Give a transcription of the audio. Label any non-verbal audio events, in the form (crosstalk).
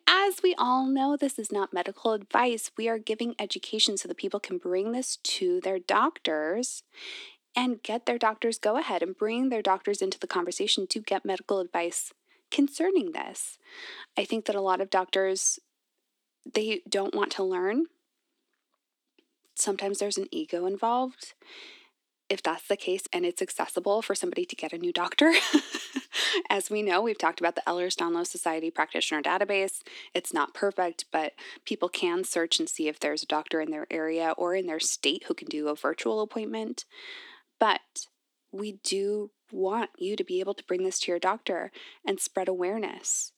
as we all know, this is not medical advice. We are giving education so that people can bring this to their doctors and get their doctors go ahead and bring their doctors into the conversation to get medical advice concerning this. i think that a lot of doctors, they don't want to learn. sometimes there's an ego involved if that's the case, and it's accessible for somebody to get a new doctor. (laughs) as we know, we've talked about the elders downlow society practitioner database. it's not perfect, but people can search and see if there's a doctor in their area or in their state who can do a virtual appointment. But we do want you to be able to bring this to your doctor and spread awareness